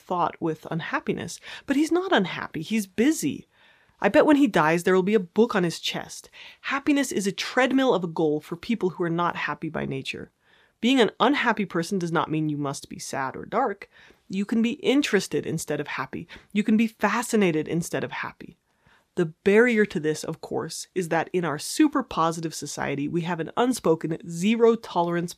thought with unhappiness, but he's not unhappy, he's busy. I bet when he dies, there will be a book on his chest. Happiness is a treadmill of a goal for people who are not happy by nature. Being an unhappy person does not mean you must be sad or dark. You can be interested instead of happy. You can be fascinated instead of happy. The barrier to this, of course, is that in our super positive society, we have an unspoken zero tolerance